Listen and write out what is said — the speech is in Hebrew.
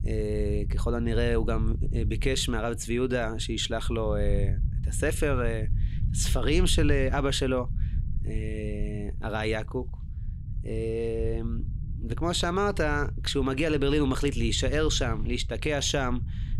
Uh, ככל הנראה הוא גם uh, ביקש מהרב צבי יהודה שישלח לו uh, את הספר, uh, את הספרים של uh, אבא שלו, uh, הרעייה קוק. Uh, וכמו שאמרת, כשהוא מגיע לברלין הוא מחליט להישאר שם, להשתקע שם,